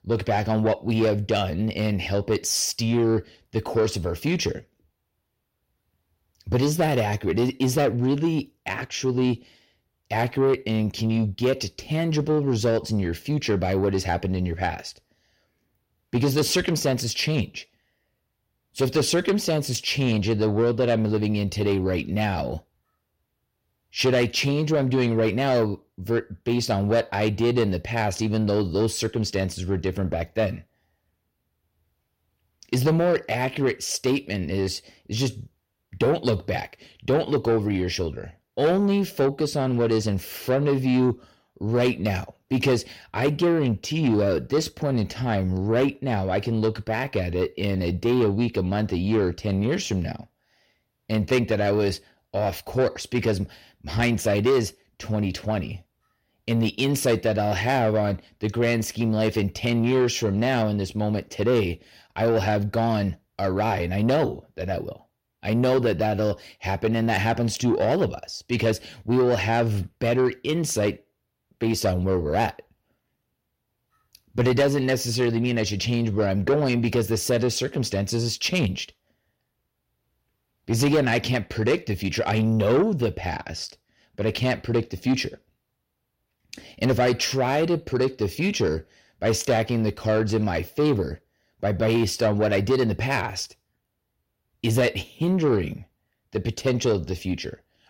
look back on what we have done and help it steer the course of our future. But is that accurate? Is that really actually accurate? And can you get tangible results in your future by what has happened in your past? Because the circumstances change. So, if the circumstances change in the world that I'm living in today, right now, should I change what I'm doing right now based on what I did in the past, even though those circumstances were different back then? Is the more accurate statement is, is just don't look back. Don't look over your shoulder. Only focus on what is in front of you right now. Because I guarantee you, at this point in time, right now, I can look back at it in a day, a week, a month, a year, or 10 years from now and think that I was off course because hindsight is 2020. And the insight that I'll have on the grand scheme life in 10 years from now, in this moment today, I will have gone awry. And I know that I will. I know that that'll happen. And that happens to all of us because we will have better insight based on where we're at but it doesn't necessarily mean i should change where i'm going because the set of circumstances has changed because again i can't predict the future i know the past but i can't predict the future and if i try to predict the future by stacking the cards in my favor by based on what i did in the past is that hindering the potential of the future